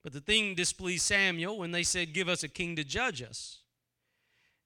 But the thing displeased Samuel when they said, Give us a king to judge us.